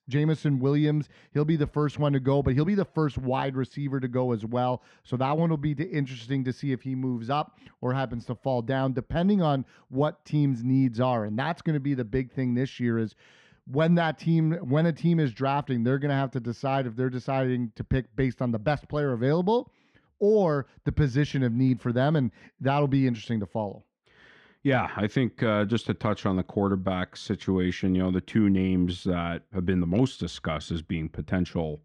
Jameson Williams, he'll be the first one to go, but he'll be the first wide receiver to go as well. So that one will be interesting to see if he moves up or happens to fall down, depending on what team's needs are. And that's going to be the big thing this year is when that team, when a team is drafting, they're going to have to decide if they're deciding to pick based on the best player available or the position of need for them and that'll be interesting to follow. Yeah, I think uh just to touch on the quarterback situation, you know, the two names that have been the most discussed as being potential